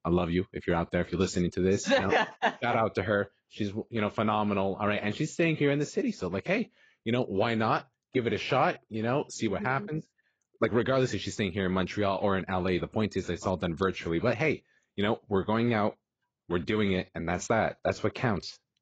I love you. If you're out there, if you're listening to this, you know, shout out to her. She's you know phenomenal, all right, and she's staying here in the city, so like, hey, you know, why not give it a shot? You know, see what mm-hmm. happens. Like, regardless if she's staying here in Montreal or in LA, the point is it's all done virtually. But hey, you know, we're going out, we're doing it, and that's that. That's what counts.